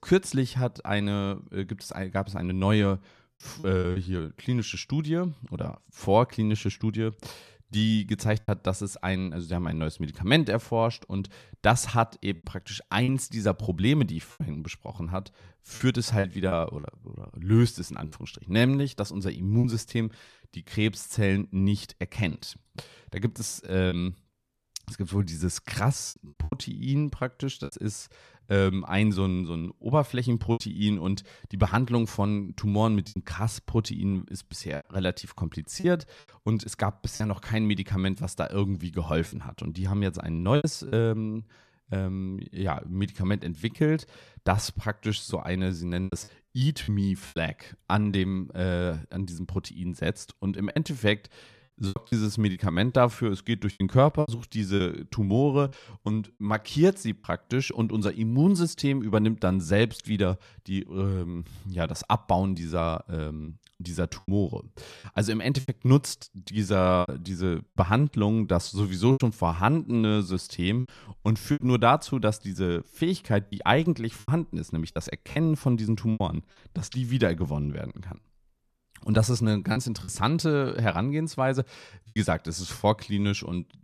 kürzlich hat eine, gibt es, gab es eine neue äh, hier, klinische Studie oder vorklinische Studie. Die gezeigt hat, dass es ein, also sie haben ein neues Medikament erforscht und das hat eben praktisch eins dieser Probleme, die ich vorhin besprochen habe, führt es halt wieder oder, oder löst es in Anführungsstrichen. Nämlich, dass unser Immunsystem die Krebszellen nicht erkennt. Da gibt es, ähm, es gibt wohl dieses Krass-Protein praktisch, das ist. Einen, so ein so ein Oberflächenprotein und die Behandlung von Tumoren mit diesem Kass-Protein ist bisher relativ kompliziert und es gab bisher noch kein Medikament, was da irgendwie geholfen hat. Und die haben jetzt ein neues ähm, ähm, ja, Medikament entwickelt, das praktisch so eine, sie nennen das Eat-Me-Flag, an, dem, äh, an diesem Protein setzt und im Endeffekt. Sorgt dieses Medikament dafür, es geht durch den Körper, sucht diese Tumore und markiert sie praktisch und unser Immunsystem übernimmt dann selbst wieder die, ähm, ja, das Abbauen dieser, ähm, dieser Tumore. Also im Endeffekt nutzt dieser, diese Behandlung das sowieso schon vorhandene System und führt nur dazu, dass diese Fähigkeit, die eigentlich vorhanden ist, nämlich das Erkennen von diesen Tumoren, dass die wiedergewonnen werden kann. Und das ist eine ganz interessante Herangehensweise. Wie gesagt, es ist vorklinisch und